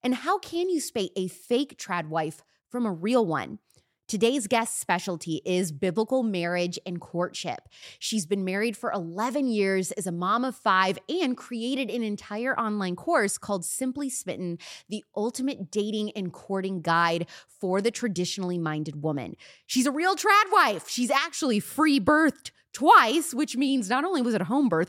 And how can you spay a fake trad wife from a real one? today's guest specialty is biblical marriage and courtship she's been married for 11 years is a mom of five and created an entire online course called simply smitten the ultimate dating and courting guide for the traditionally minded woman she's a real trad wife she's actually free birthed Twice, which means not only was it a home